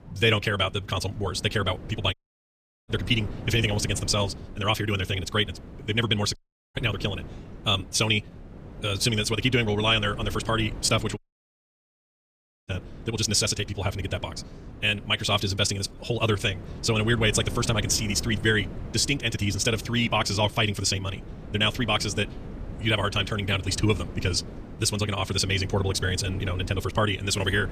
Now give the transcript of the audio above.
they don't care about the console wars. They care about people buying they're competing, if anything, almost against themselves. And they're off here doing their thing, and it's great. And it's they've never been more successful right now. They're killing it. Um, Sony. Uh, assuming that's what they keep doing we'll rely on their on their first party stuff which will content that will just necessitate people having to get that box and microsoft is investing in this whole other thing so in a weird way it's like the first time i can see these three very distinct entities instead of three boxes all fighting for the same money they're now three boxes that you'd have a hard time turning down at least two of them because this one's going to offer this amazing portable experience and, you know, Nintendo first party. And this one over here